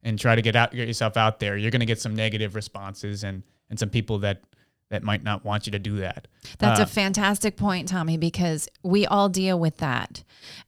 and try to get out get yourself out there, you're going to get some negative responses and and some people that that might not want you to do that. That's uh, a fantastic point Tommy because we all deal with that.